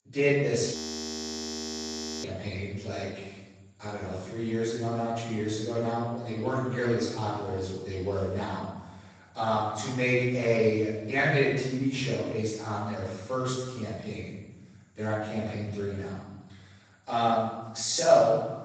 did this campaign like I don't know three years ago now, two years ago now, when they weren't nearly as popular as what they were now, um, to make a animated TV show based on their first campaign. They're on campaign three now. Um, so